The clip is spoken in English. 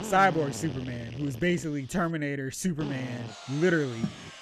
Cyborg Superman, who was basically Terminator Superman, literally.